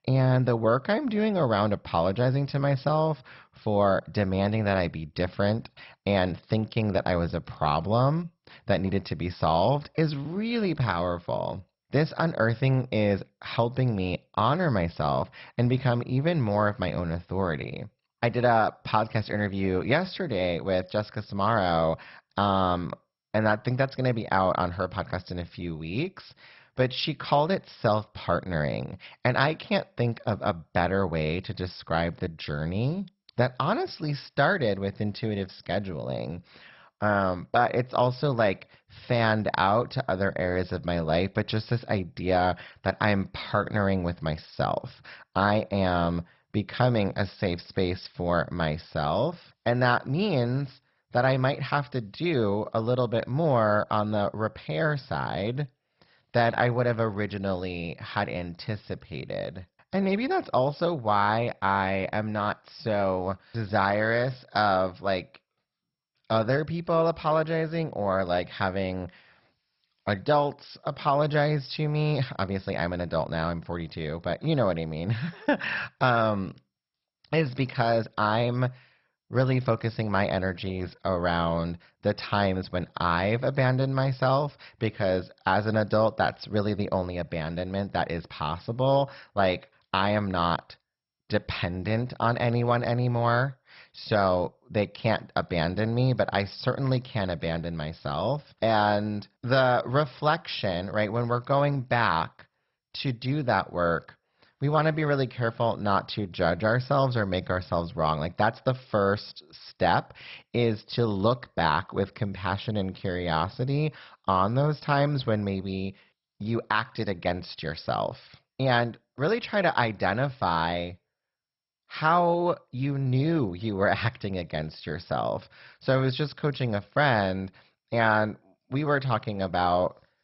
And the work I'm doing around apologizing to myself for demanding that I be different and thinking that I was a problem that needed to be solved is really powerful. This unearthing is helping me honor myself and become even more of my own authority. I did a podcast interview yesterday with Jessica Samaro. Um, and I think that's going to be out on her podcast in a few weeks. But she called it self partnering. And I can't think of a better way to describe the journey that honestly started with intuitive scheduling. Um, but it's also like fanned out to other areas of my life. But just this idea that I'm partnering with myself. I am becoming a safe space for myself and that means that i might have to do a little bit more on the repair side that i would have originally had anticipated and maybe that's also why i am not so desirous of like other people apologizing or like having Adults apologize to me. Obviously, I'm an adult now, I'm 42, but you know what I mean. um, is because I'm really focusing my energies around the times when I've abandoned myself. Because as an adult, that's really the only abandonment that is possible. Like, I am not dependent on anyone anymore so they can't abandon me but i certainly can abandon myself and the reflection right when we're going back to do that work we want to be really careful not to judge ourselves or make ourselves wrong like that's the first step is to look back with compassion and curiosity on those times when maybe you acted against yourself and really try to identify how you knew you were acting against yourself. So, I was just coaching a friend, and we were talking about